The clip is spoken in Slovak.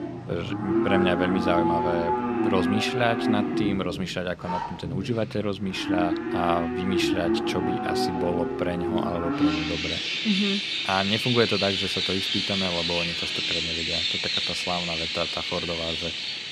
pre mňa je veľmi zaujímavé rozmýšľať nad tým, rozmýšľať ako nad tým ten užívateľ rozmýšľa a vymýšľať, čo by asi bolo pre ňoho alebo pre ňu dobré. Mm-hmm. A nefunguje to tak, že sa to ich spýtame, lebo oni častokrát nevedia. To je taká tá slávna veta, tá, tá Fordová, že...